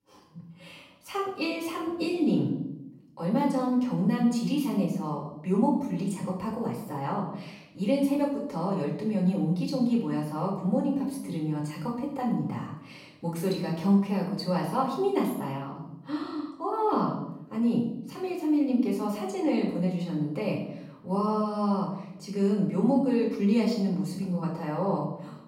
3131님. 얼마 전 경남 지리산에서 묘목 분리 작업하고 왔어요. 이른 새벽부터 12명이 옹기종기 모여서 굿모닝 팝스 들으며 작업했답니다. 목소리가 경쾌하고 좋아서 힘이 났어요. 허, 와! 아니, 3131님께서 사진을 보내주셨는데, 와, 지금 묘목을 분리하시는 모습인 것 같아요.